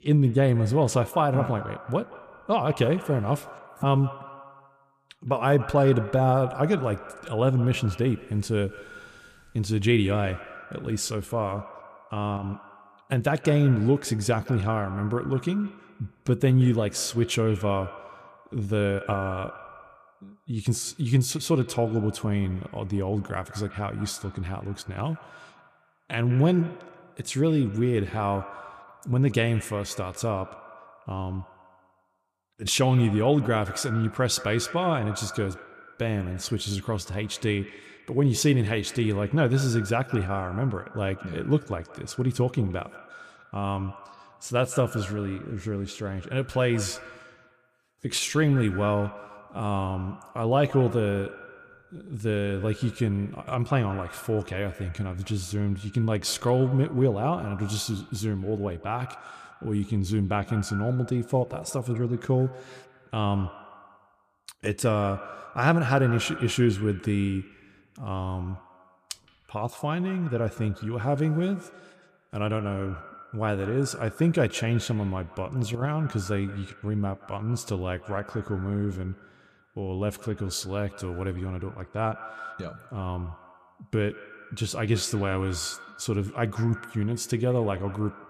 in the game as well. So I fired it all up. Right. I'm like, wait, what? Oh, okay, fair enough. Um, but I played about. I got like eleven missions deep into into GDI at least so far. Um. And that game looks exactly how I remember it looking, but then you like switch over the uh, you can you can s- sort of toggle between the old graphics like how it used to look and how it looks now, and when it's really weird how when the game first starts up um it's showing you the old graphics and you press spacebar and it just goes bam and switches across to HD, but when you see it in HD you're like no this is exactly how I remember it like yeah. it looked like this what are you talking about um so that stuff is really is really strange and it plays extremely well um I like all the the like you can I'm playing on like 4k I think and I've just zoomed you can like scroll wheel out and it'll just zoom all the way back or you can zoom back into normal default that stuff is really cool um it's uh I haven't had any issues with the um pathfinding that I think you're having with and I don't know why that is. I think I changed some of my buttons around because they you can remap buttons to like right click or move and or left click or select or whatever you want to do it like that. Yeah. Um but just I guess the way I was sort of I group units together. Like I'll group